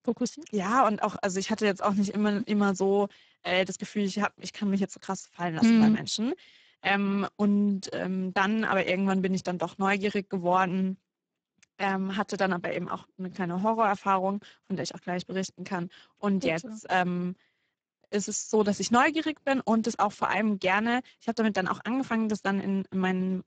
Fokussiert? Ja und auch also ich hatte jetzt auch nicht immer immer so äh, das Gefühl ich habe ich kann mich jetzt so krass fallen lassen hm. bei Menschen ähm, und ähm, dann aber irgendwann bin ich dann doch neugierig geworden ähm, hatte dann aber eben auch eine kleine Horrorerfahrung von der ich auch gleich berichten kann und Bitte. jetzt ähm, es ist so, dass ich neugierig bin und das auch vor allem gerne. Ich habe damit dann auch angefangen, das dann in,